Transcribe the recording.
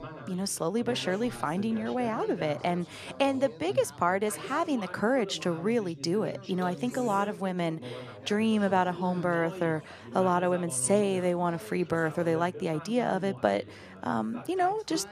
you know slowly but surely finding your way out of it and and the biggest part is having the courage to really do it you know i think a lot of women dream about a home birth or a lot of women say they want a free birth or they like the idea of it but um, you know just